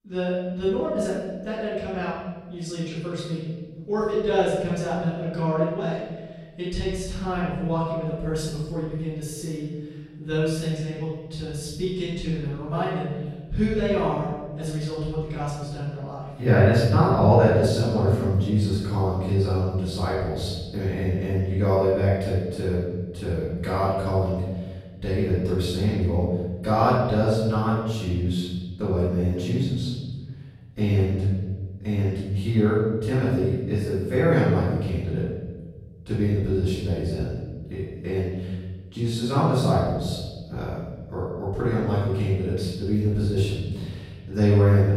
the the norm is that that doesn't come out usually at your first meeting or if it does it comes out in a, a guarded way it takes time of walking with a person before you begin to see those things and able to speak into them and remind them who they are as a result of what the gospel's done in their life. yeah and it's not all that dissimilar from jesus calling his own disciples and, and, and you go all the way back to, to to god calling david through samuel god does not choose the way man chooses. and and here timothy is a very unlikely candidate to be in the position that he's in and jesus' own disciples uh, are, are pretty unlikely candidates to be in the position. They were in.